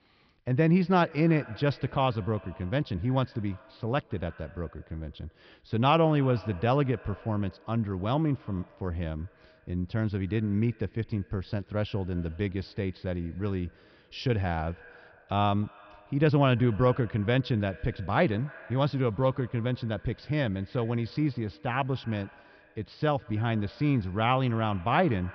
And then he's not in it just to cause a broker convention. He wants to be selected at that broker convention. So not only was the delegate performance underwhelming from for him in terms of he didn't meet the fifteen percent threshold in the biggest states that he really should have, um, he doesn't want to do a broker convention that picks Biden. He wants to do a broker convention that picks him. And so when he sees the establishment Itself behind the scenes rallying around Biden,